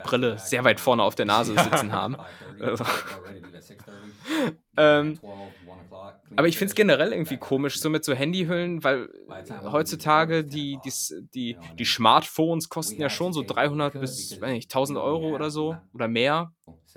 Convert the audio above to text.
Brille sehr weit vorne auf der Nase ja. sitzen haben. ähm. Aber ich finde es generell irgendwie komisch, so mit so Handyhüllen, weil heutzutage die, die, die Smartphones kosten ja schon so 300 bis nicht, 1000 Euro oder so oder mehr.